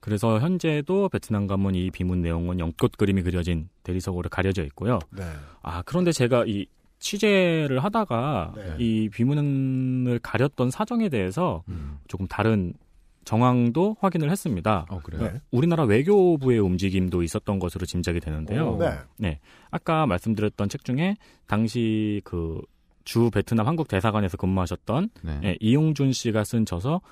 그래서 현재도 베트남 가문 이 비문 내용은 연꽃 그림이 그려진 대리석으로 가려져 있고요. 네. 아 그런데 제가 이 취재를 하다가 네. 이 비문을 가렸던 사정에 대해서 음. 조금 다른 정황도 확인을 했습니다. 어 그래. 네. 우리나라 외교부의 움직임도 있었던 것으로 짐작이 되는데요. 음, 네. 네. 아까 말씀드렸던 책 중에 당시 그주 베트남 한국 대사관에서 근무하셨던 네. 예, 이용준 씨가 쓴 저서